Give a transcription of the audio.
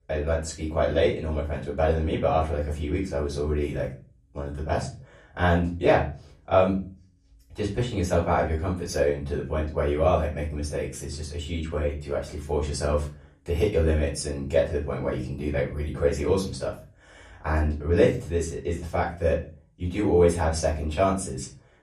I like to ski quite late and all my friends were better than me but after like a few weeks I was already like one of the best and yeah um just pushing yourself out of your comfort zone to the point where you are like making mistakes is just a huge way to actually force yourself to hit your limits and get to the point where you can do like really crazy awesome stuff. And related to this is the fact that you do always have second chances.